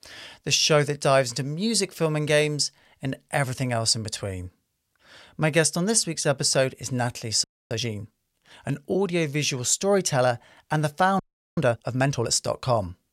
the show that dives into music, film, and games and everything else in between. My guest on this week's episode is Natalie Sajine, an audiovisual storyteller and the founder of Mentorless.com,